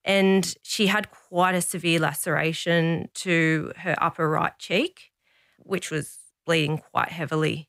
And she had quite a severe laceration to her upper right cheek, which was bleeding quite heavily.